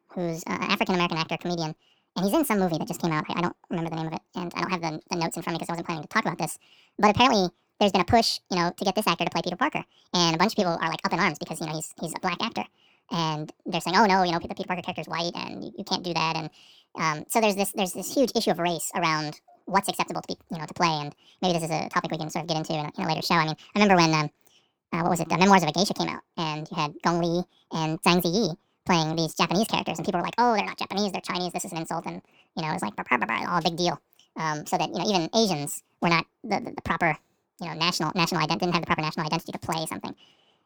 who's uh, an African American actor, comedian, and he's in some movie that just came out. I, I don't remember the name of it. And I don't have the, the notes in front of me because I wasn't planning to talk about this. But apparently, there's been a push you know, to get this actor to play Peter Parker. And a bunch of people are like up in arms because, you know, he's he's a black actor. And they're saying, oh no, you know, the Peter Parker character is white and you, you can't do that. And um, so there's this there's this huge issue of race around what's acceptable to be, you know, to play. And maybe this is a topic we can sort of get into in a, in a later show. I mean, I remember when, um, uh, what was it? Uh, Memoirs of a Geisha came out. And you had Gong Li and Zhang Ziyi playing these Japanese characters, and people were like, "Oh, they're not Japanese; they're Chinese. This is an insult." And you know, it was like bah, bah, bah, bah. all a big deal. Um, so that you know, even Asians were not the, the, the proper you know national national ident- didn't have the proper national identity to play something.